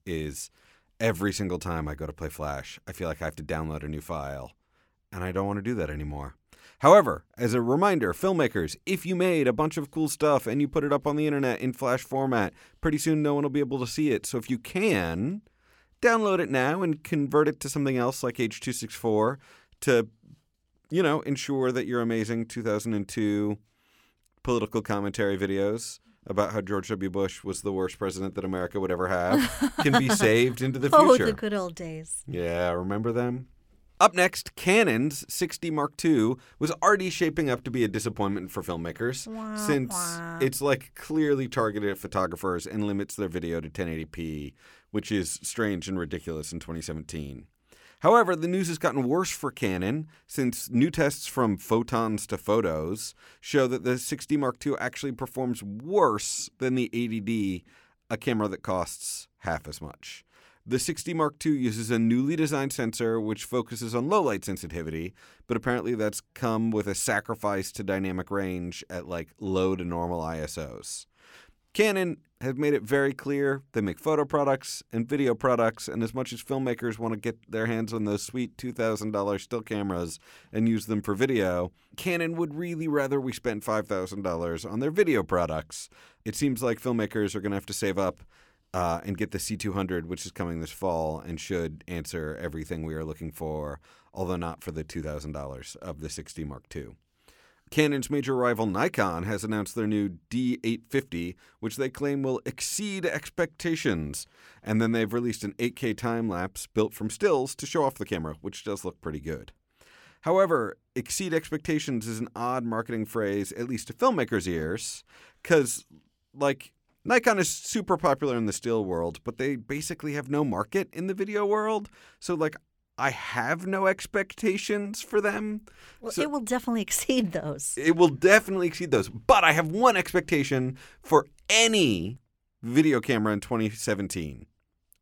is every single time i go to play flash i feel like i have to download a new file and i don't want to do that anymore However, as a reminder filmmakers, if you made a bunch of cool stuff and you put it up on the internet in Flash format, pretty soon no one will be able to see it. So if you can download it now and convert it to something else like H264 to you know, ensure that your amazing 2002 political commentary videos about how George W Bush was the worst president that America would ever have can be saved into the future. Oh, the good old days. Yeah, remember them? Up next, Canon's 6D Mark II was already shaping up to be a disappointment for filmmakers wah, since wah. it's like clearly targeted at photographers and limits their video to 1080p, which is strange and ridiculous in 2017. However, the news has gotten worse for Canon since new tests from Photons to Photos show that the 6D Mark II actually performs worse than the 80D, a camera that costs half as much the 60 mark ii uses a newly designed sensor which focuses on low light sensitivity but apparently that's come with a sacrifice to dynamic range at like low to normal iso's canon has made it very clear they make photo products and video products and as much as filmmakers want to get their hands on those sweet $2000 still cameras and use them for video canon would really rather we spend $5000 on their video products it seems like filmmakers are going to have to save up uh, and get the C200, which is coming this fall and should answer everything we are looking for, although not for the $2,000 of the 60 Mark II. Canon's major rival, Nikon, has announced their new D850, which they claim will exceed expectations. And then they've released an 8K time lapse built from stills to show off the camera, which does look pretty good. However, exceed expectations is an odd marketing phrase, at least to filmmakers' ears, because, like, Nikon is super popular in the still world, but they basically have no market in the video world. So like I have no expectations for them. Well, so, it will definitely exceed those. It will definitely exceed those. But I have one expectation for any video camera in 2017,